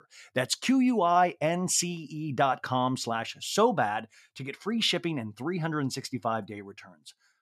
that's Q-U-I-N-C-E dot com so bad to get free shipping and 365 day returns